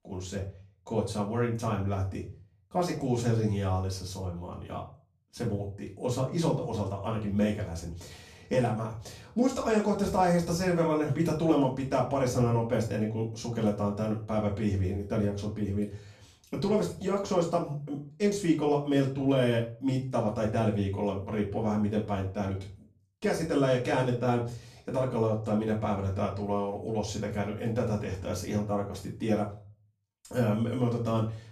kun se Code Somewhere in Time lähti 86 Helsingin jaallessa soimaan ja se muutti osa, isolta osalta ainakin meikäläisen elämää. Muista ajankohtaisesta aiheesta sen verran, mitä tuleman pitää pari sanaa nopeasti ennen kuin sukelletaan tämän päivän pihviin, tämän jakson pihviin tulevista jaksoista. Ensi viikolla meillä tulee mittava, tai tällä viikolla, riippuu vähän miten päin tämä nyt käsitellään ja käännetään. Ja tarkalleen ottaen minä päivänä tämä tulee ulos sitäkään, en tätä tehtäessä ihan tarkasti tiedä. Me otetaan